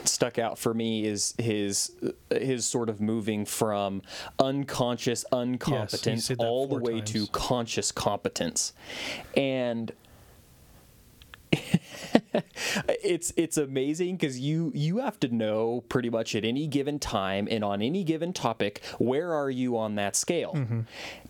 stuck out for me is his his sort of moving from unconscious incompetence yes, all the way times. to conscious competence and it's it's amazing because you, you have to know pretty much at any given time and on any given topic where are you on that scale.